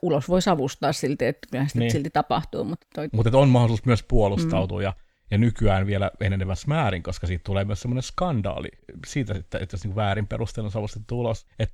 ulos voi savustaa silti, että niin silti tapahtuu. Mutta toi... Mut, että on mahdollisuus myös puolustautua mm. ja, ja nykyään vielä enenevässä määrin, koska siitä tulee myös semmoinen skandaali siitä, sitten, että jos niin väärin perusteella on savustettu ulos.